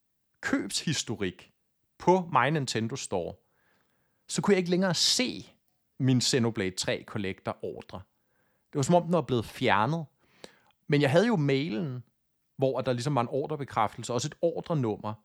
købshistorik på My Nintendo Store, så kunne jeg ikke længere se min Xenoblade 3 Collector ordre. Det var som om, den var blevet fjernet. Men jeg havde jo mailen hvor der ligesom var en ordrebekræftelse, også et ordrenummer.